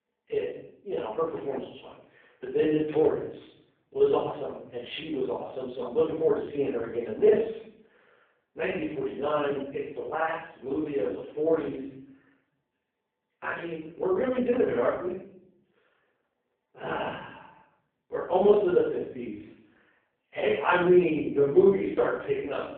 it, you know, her performance was fine. But then Notorious was awesome and she was awesome. So I'm looking forward to seeing her again in this. 1949, it's the last movie of the 40s. I mean, we're really doing it, aren't we? Uh, we're almost in the 50s. And I mean, the movies start picking up.